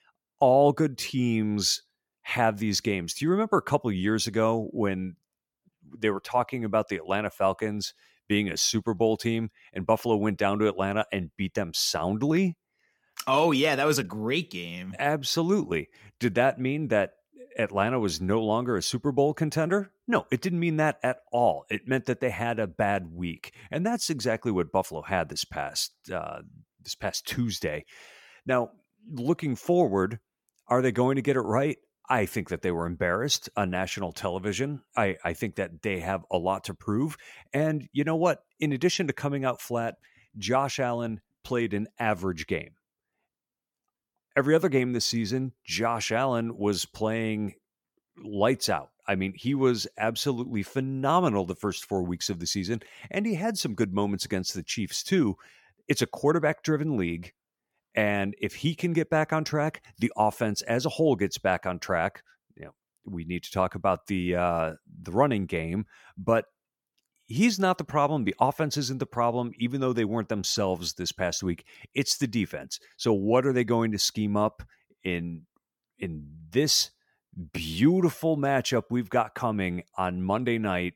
all good teams have these games." Do you remember a couple of years ago when they were talking about the Atlanta Falcons being a Super Bowl team and Buffalo went down to Atlanta and beat them soundly? Oh, yeah, that was a great game. Absolutely. Did that mean that Atlanta was no longer a Super Bowl contender. No, it didn't mean that at all. It meant that they had a bad week. And that's exactly what Buffalo had this past uh, this past Tuesday. Now looking forward, are they going to get it right? I think that they were embarrassed on national television. I, I think that they have a lot to prove. And you know what? in addition to coming out flat, Josh Allen played an average game. Every other game this season, Josh Allen was playing lights out. I mean, he was absolutely phenomenal the first four weeks of the season, and he had some good moments against the Chiefs too. It's a quarterback-driven league, and if he can get back on track, the offense as a whole gets back on track. You know, we need to talk about the uh, the running game, but he's not the problem the offense isn't the problem even though they weren't themselves this past week it's the defense so what are they going to scheme up in in this beautiful matchup we've got coming on monday night